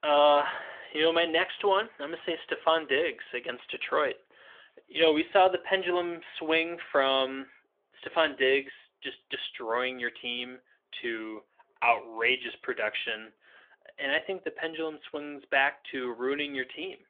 Uh, you know, my next one I'm gonna say Stephon Diggs against Detroit. You know, we saw the pendulum swing from. Stephon Diggs just destroying your team to outrageous production. And I think the pendulum swings back to ruining your team.